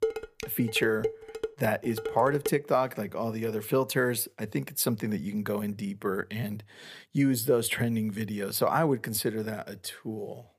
a feature that is part of TikTok like all the other filters. I think it's something that you can go in deeper and use those trending videos. So I would consider that a tool.